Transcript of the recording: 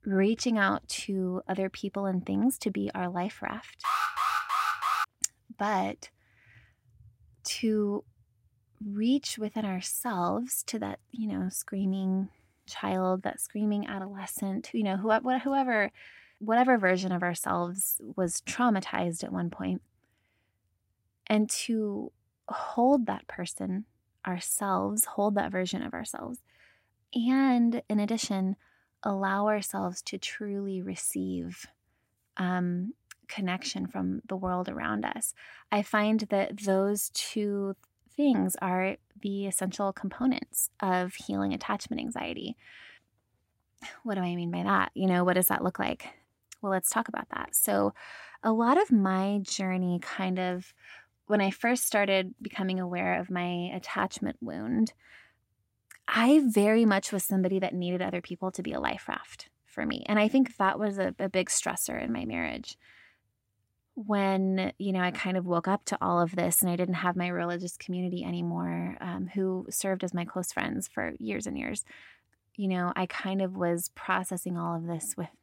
Reaching out to other people and things to be our life raft, but to reach within ourselves to that, you know, screaming child, that screaming adolescent, you know, whoever, whatever version of ourselves was traumatized at one point, and to hold that person ourselves, hold that version of ourselves, and in addition, Allow ourselves to truly receive um, connection from the world around us. I find that those two things are the essential components of healing attachment anxiety. What do I mean by that? You know, what does that look like? Well, let's talk about that. So, a lot of my journey kind of when I first started becoming aware of my attachment wound. I very much was somebody that needed other people to be a life raft for me. And I think that was a, a big stressor in my marriage. When, you know, I kind of woke up to all of this and I didn't have my religious community anymore, um, who served as my close friends for years and years, you know, I kind of was processing all of this with